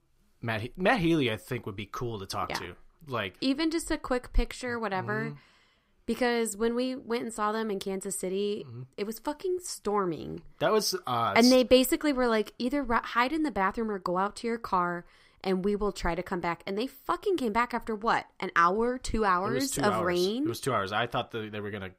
matt healy i think would be cool to talk yeah. to like even just a quick picture whatever mm-hmm because when we went and saw them in Kansas City mm-hmm. it was fucking storming that was uh, and they basically were like either hide in the bathroom or go out to your car and we will try to come back and they fucking came back after what an hour two hours two of hours. rain it was two hours i thought that they were going to